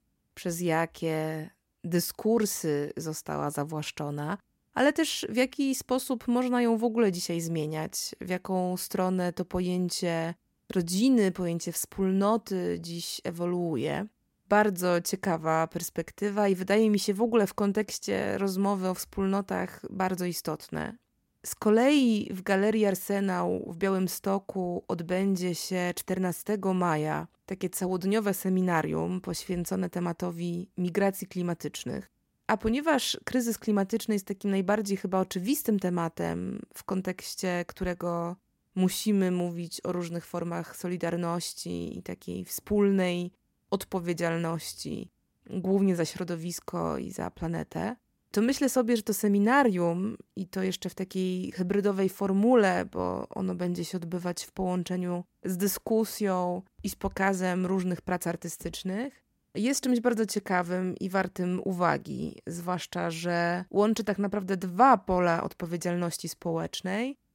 przez jakie dyskursy została zawłaszczona, ale też w jaki sposób można ją w ogóle dzisiaj zmieniać, w jaką stronę to pojęcie. Rodziny, pojęcie wspólnoty dziś ewoluuje. Bardzo ciekawa perspektywa i wydaje mi się w ogóle w kontekście rozmowy o wspólnotach bardzo istotne. Z kolei w Galerii Arsenał w Białym Stoku odbędzie się 14 maja takie całodniowe seminarium poświęcone tematowi migracji klimatycznych. A ponieważ kryzys klimatyczny jest takim najbardziej chyba oczywistym tematem w kontekście którego Musimy mówić o różnych formach solidarności i takiej wspólnej odpowiedzialności, głównie za środowisko i za planetę. To myślę sobie, że to seminarium, i to jeszcze w takiej hybrydowej formule, bo ono będzie się odbywać w połączeniu z dyskusją i z pokazem różnych prac artystycznych, jest czymś bardzo ciekawym i wartym uwagi, zwłaszcza że łączy tak naprawdę dwa pola odpowiedzialności społecznej.